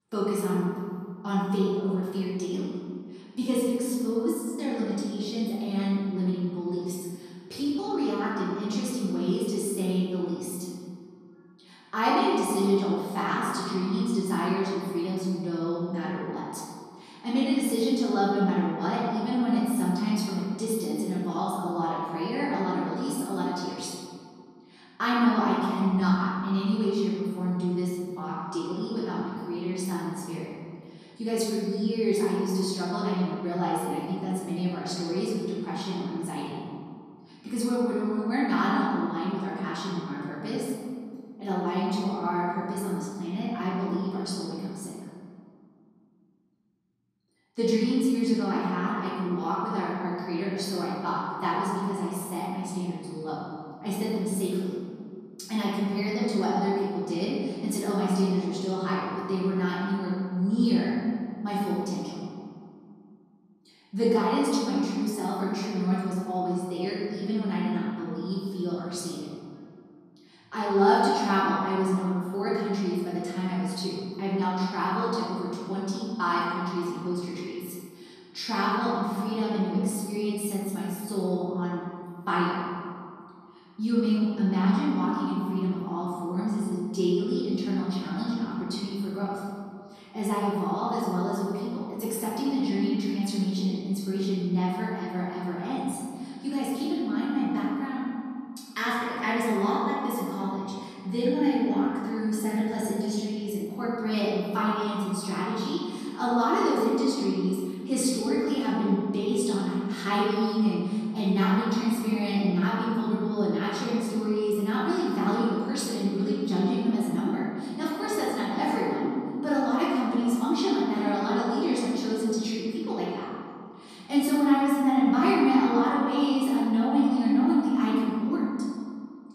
focus on, on faith over fear daily, because it exposes their limitations and limiting beliefs. People react in interesting ways to say the least. I made a decision to hold fast to dreams, desires, and freedoms no matter what. I made a decision to love no matter what, even when it's sometimes from a distance and involves a lot of prayer, a lot of release, a lot of tears. I know I cannot in any way, shape, or form do this walk daily without my Creator, Son, and Spirit. You guys, for years I used to struggle and I didn't even realize it. And I think that's many of our stories with depression or anxiety. Because when we're not aligned with our passion and our purpose, and aligned to our purpose on this planet, I believe our soul becomes sick. The dreams years ago I had, I could walk with our, our creator, or so I thought, but that was because I set my standards low. I set them safely. And I compared them to what other people did and said, oh, my standards are still higher, but they were not anywhere near my full potential. The guidance to my true self or true north was always there, even when I did not believe, feel, or see it. I love to travel. I was in over four countries by the time I was two. I've now traveled to over 25 countries and host retreats. Travel and freedom and new experience sets my soul on fire. You may imagine walking in freedom of all forms is a daily internal challenge and opportunity for growth. As I evolve, as well as with people, it's accepting the journey to transformation and inspiration never, ever, ever ends. You guys, keep in mind my background. After I was a lot like this in college, then when I walked through seven plus industries and corporate and finance and strategy, a lot of those industries historically have been based on hiding and, and not being transparent and not being vulnerable and not sharing stories and not really valuing the person and really judging them as a number. Now, of course, that's not everyone, but a lot of companies function like that, or a lot of leaders have chosen to treat people like that and so when i was in that environment a lot of ways unknowingly or knowingly i conformed